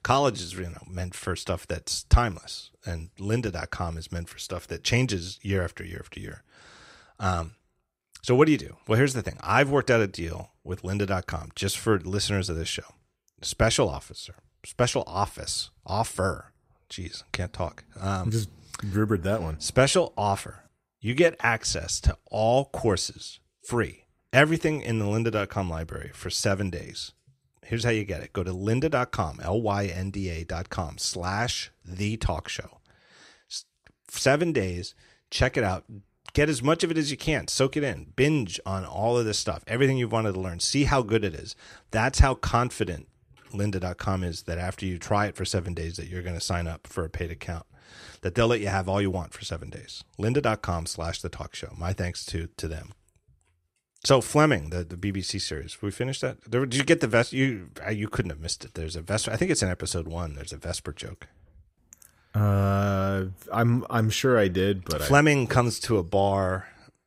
college is you know meant for stuff that's timeless and lynda.com is meant for stuff that changes year after year after year um, so what do you do well here's the thing i've worked out a deal with lynda.com just for listeners of this show special officer special office offer jeez can't talk um, I just rubbered that one special offer you get access to all courses free Everything in the lynda.com library for seven days. Here's how you get it. Go to lynda.com, L-Y-N-D-A.com, slash the talk show. Seven days. Check it out. Get as much of it as you can. Soak it in. Binge on all of this stuff, everything you've wanted to learn. See how good it is. That's how confident lynda.com is that after you try it for seven days that you're going to sign up for a paid account, that they'll let you have all you want for seven days. lynda.com slash the talk show. My thanks to, to them. So Fleming, the, the BBC series, we finished that. There, did you get the vest? You you couldn't have missed it. There's a vest. I think it's in episode one. There's a vesper joke. Uh, I'm I'm sure I did, but Fleming I... comes to a bar